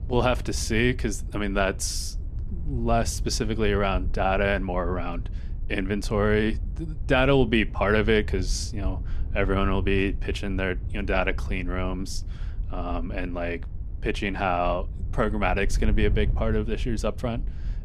we'll have to see because I mean that's less specifically around data and more around inventory. The data will be part of it because you know everyone will be pitching their you know data clean rooms. Um, and like pitching how programmatic is going to be a big part of this year's upfront,